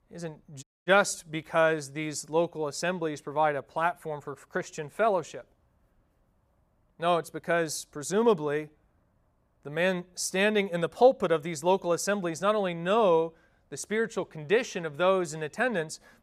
isn't just because these local assemblies provide a platform for Christian fellowship. No, it's because presumably. The men standing in the pulpit of these local assemblies not only know the spiritual condition of those in attendance